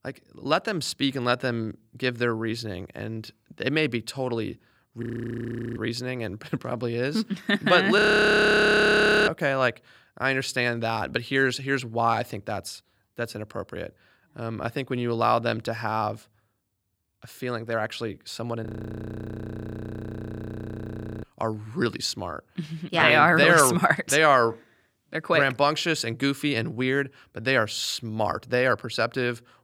like let them speak and let them give their reasoning and they may be totally, Ridiculous reasoning, and it probably is. but listen, okay, like I understand that. But here's here's why I think that's that's inappropriate. Um, I think when you allow them to have a feeling they're actually somewhat intelligent, are really smart. yeah, and they, are, they are, really are smart. They are they're quite rambunctious and goofy and weird, but they are smart. They are perceptive,